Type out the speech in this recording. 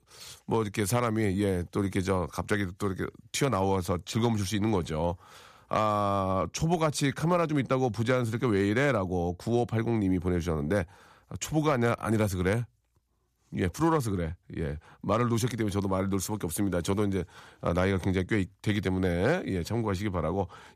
뭐, 이렇게 사람이, 예, 또 이렇게 저, 갑자기 또 이렇게 튀어나와서 즐거움줄수 있는 거죠. 아, 초보같이 카메라 좀 있다고 부자연스럽게 왜 이래? 라고 9580님이 보내주셨는데, 초보가 아니라서 그래? 예 프로라서 그래 예 말을 놓셨기 으 때문에 저도 말을 놓을 수밖에 없습니다 저도 이제 나이가 굉장히 꽤 되기 때문에 예 참고하시기 바라고